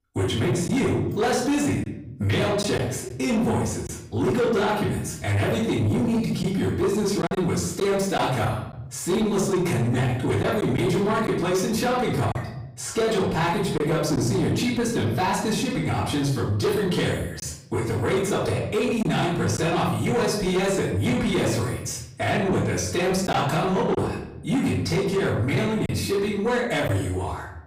which makes you less busy Mail checks, invoices, legal documents, and everything you need to keep your business running with Stamps.com. Seamlessly connect with every major marketplace and shopping cart. Schedule package pickups and see your cheapest and fastest shipping options from different carriers. With rates up to 89% off USPS and UPS rates. And with the Stamps.com mobile app, you can take care of mailing and shipping wherever you are.